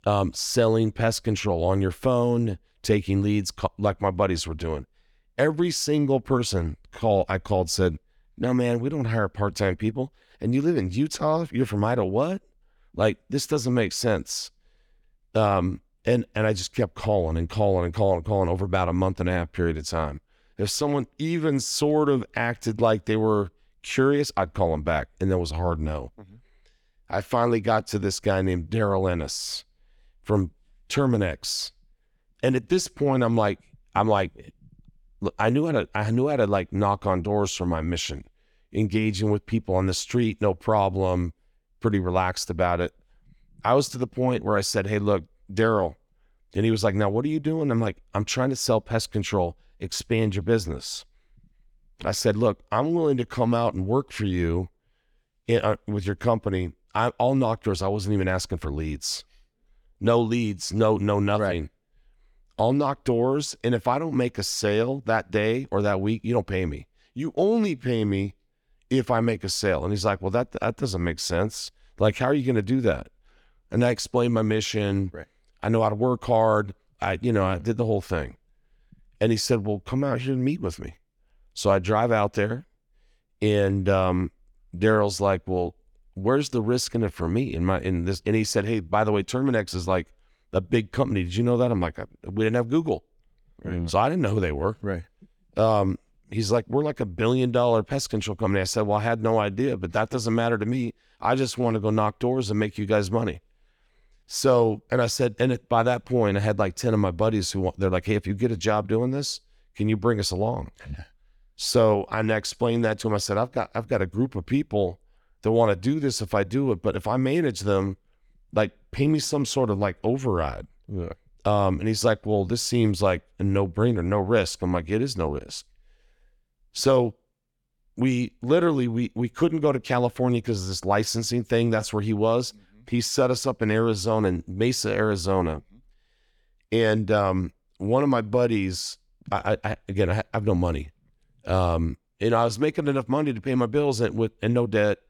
um, selling pest control on your phone, taking leads call, like my buddies were doing. Every single person call I called said, "No, man, we don't hire part-time people, and you live in Utah, you're from Idaho, what? Like, this doesn't make sense." Um, and, and I just kept calling and calling and calling and calling over about a month and a half period of time. If someone even sort of acted like they were curious, I'd call them back, and that was a hard no. Mm-hmm. I finally got to this guy named Daryl Ennis, from Terminex, and at this point, I'm like, I'm like, I knew how to, I knew how to like knock on doors for my mission, engaging with people on the street, no problem, pretty relaxed about it. I was to the point where I said, "Hey, look, Daryl," and he was like, "Now what are you doing?" I'm like, "I'm trying to sell pest control." expand your business. I said, look, I'm willing to come out and work for you in, uh, with your company. I, I'll knock doors. I wasn't even asking for leads, no leads, no, no, nothing. Right. I'll knock doors. And if I don't make a sale that day or that week, you don't pay me. You only pay me if I make a sale. And he's like, well, that, that doesn't make sense. Like, how are you going to do that? And I explained my mission. Right. I know how to work hard. I, you know, I did the whole thing. And he said, "Well, come out here and meet with me." So I drive out there, and um, Daryl's like, "Well, where's the risk in it for me?" In my, in this? And he said, "Hey, by the way, Terminex is like a big company. Did you know that?" I'm like, I, "We didn't have Google, right. so I didn't know who they were." Right. Um, he's like, "We're like a billion-dollar pest control company." I said, "Well, I had no idea, but that doesn't matter to me. I just want to go knock doors and make you guys money." So, and I said, and it, by that point, I had like ten of my buddies who want, they're like, "Hey, if you get a job doing this, can you bring us along?" Yeah. So I explained that to him. I said, "I've got I've got a group of people that want to do this if I do it, but if I manage them, like pay me some sort of like override." Yeah. um And he's like, "Well, this seems like a no brainer, no risk." I'm like, "It is no risk." So we literally we we couldn't go to California because of this licensing thing. That's where he was. Mm-hmm. He set us up in Arizona, in Mesa, Arizona, and um, one of my buddies. I, I, again, I have no money, um, and I was making enough money to pay my bills and, with and no debt.